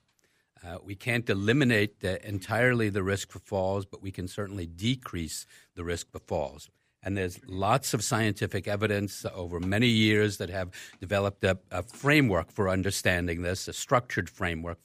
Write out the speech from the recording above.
uh, we can't eliminate uh, entirely the risk for falls, but we can certainly decrease the risk for falls. And there's lots of scientific evidence over many years that have developed a, a framework for understanding this, a structured framework